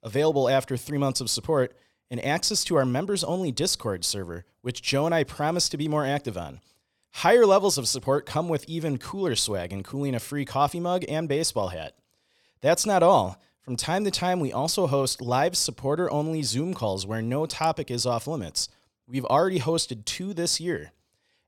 available after three months of support, and access to our members only Discord server, which Joe and I promise to be more active on. Higher levels of support come with even cooler swag and cooling a free coffee mug and baseball hat. That's not all. From time to time, we also host live supporter only Zoom calls where no topic is off limits. We've already hosted two this year.